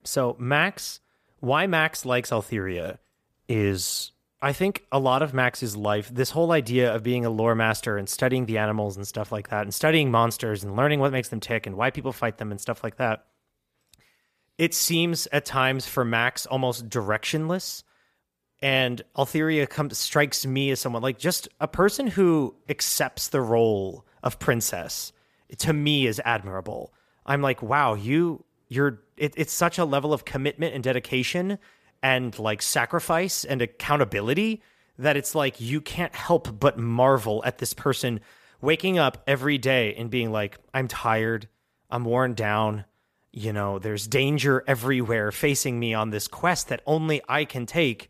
So Max, why Max likes Altheria is I think a lot of Max's life. This whole idea of being a lore master and studying the animals and stuff like that, and studying monsters and learning what makes them tick and why people fight them and stuff like that, it seems at times for Max almost directionless and altheria strikes me as someone like just a person who accepts the role of princess to me is admirable i'm like wow you you're it, it's such a level of commitment and dedication and like sacrifice and accountability that it's like you can't help but marvel at this person waking up every day and being like i'm tired i'm worn down you know there's danger everywhere facing me on this quest that only i can take